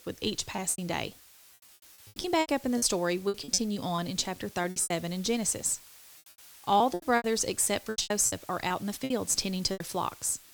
with each passing day. Picking back up in the story, we continue on in chapter 37 in Genesis. All the brothers except for Joseph are out in the fields tending to their flocks.